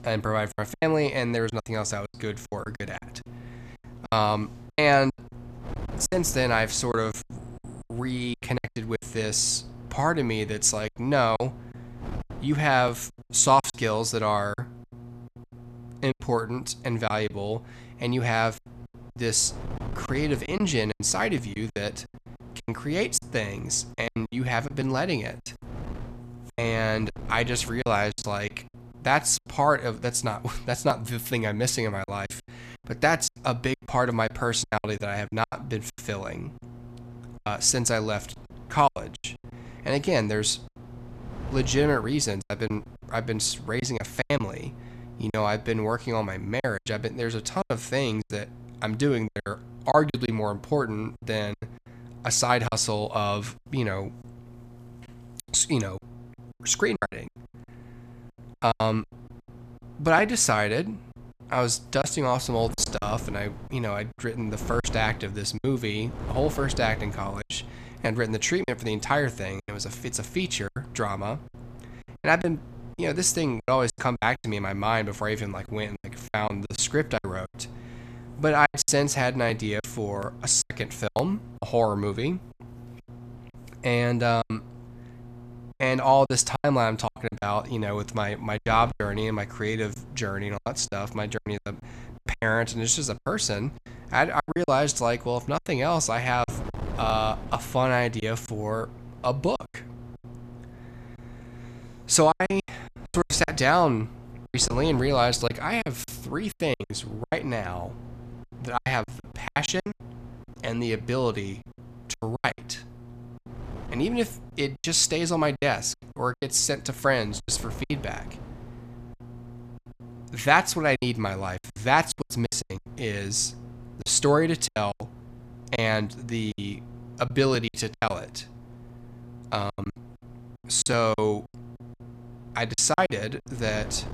and provide for my family and there was nothing else i was good for or good at um and since then i've sort of reconnected with this part of me that's like no you have soft skills that are important and valuable and you have this creative engine inside of you that can create things and you haven't been letting it and i just realized like that's part of that's not that's not the thing i'm missing in my life but that's a big part of my personality that i have not been fulfilling uh, since I left college, and again, there's legitimate reasons. I've been I've been raising a family. You know, I've been working on my marriage. I've been there's a ton of things that I'm doing that are arguably more important than a side hustle of you know you know screenwriting. Um, but I decided. I was dusting off some old stuff and I, you know, I'd written the first act of this movie, a whole first act in college and written the treatment for the entire thing. And it was a, it's a feature drama and I've been, you know, this thing would always come back to me in my mind before I even like went and like found the script I wrote. But I'd since had an idea for a second film, a horror movie. And, um, and all this timeline I'm talking about, you know, with my, my job journey and my creative journey and all that stuff, my journey as a parent and just as a person, I, I realized, like, well, if nothing else, I have a, a fun idea for a book. So I sort of sat down recently and realized, like, I have three things right now that I have the passion and the ability to write. And even if. It just stays on my desk, or it gets sent to friends just for feedback. That's what I need in my life. That's what's missing is the story to tell and the ability to tell it. Um, so I decided that